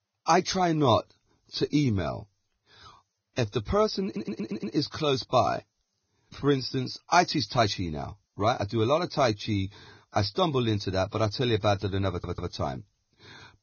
i try not to email if the person is close by for instance i teach tai chi now right i do a lot of tai chi i stumble into that but i'll tell you about that another time